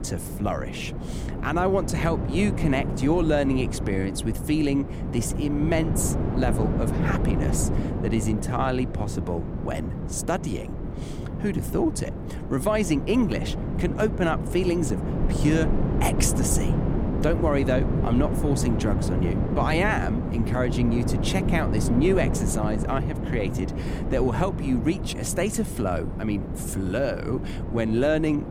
to flourish. And I want to help you connect your learning experience with feeling this immense level of happiness that is entirely possible when studying. Who'd have thought it? Revising English can open up feelings of pure ecstasy don't worry though i'm not forcing drugs on you but i am encouraging you to check out this new exercise i have created that will help you reach a state of flow i mean flow when learning